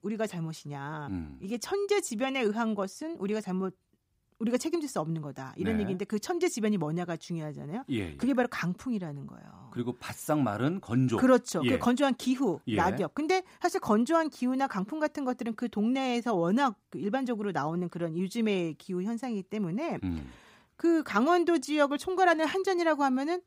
우리가 잘못이냐 음. 이게 천재지변에 의한 것은 우리가 잘못 우리가 책임질 수 없는 거다 이런 네. 얘기인데 그 천재 지변이 뭐냐가 중요하잖아요. 예, 예. 그게 바로 강풍이라는 거예요. 그리고 바싹 마른 건조. 그렇죠. 예. 그 건조한 기후 낙엽. 예. 근데 사실 건조한 기후나 강풍 같은 것들은 그 동네에서 워낙 일반적으로 나오는 그런 요즘의 기후 현상이기 때문에 음. 그 강원도 지역을 총괄하는 한전이라고 하면은